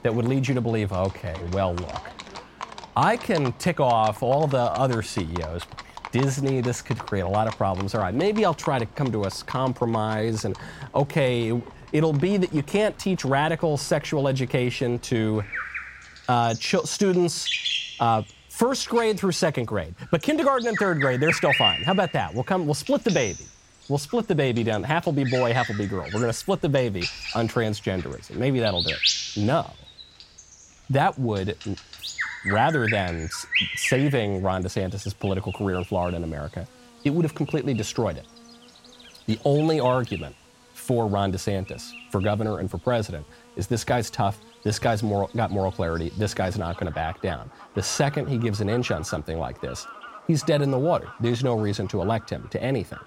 that would lead you to believe, okay, well, look, I can tick off all the other CEOs, but man, Disney, this could create a lot of problems. All right, maybe I'll try to come to a compromise and okay, it'll be that you can't teach radical sexual education to, uh, students, uh, First grade through second grade, but kindergarten and third grade—they're still fine. How about that? We'll come. We'll split the baby. We'll split the baby down. Half will be boy, half will be girl. We're going to split the baby on transgenderism. Maybe that'll do it. No, that would rather than saving Ron DeSantis' political career in Florida and America, it would have completely destroyed it. The only argument. For Ron DeSantis, for governor and for president, is this guy's tough? This guy's moral, got moral clarity. This guy's not going to back down. The second he gives an inch on something like this, he's dead in the water. There's no reason to elect him to anything.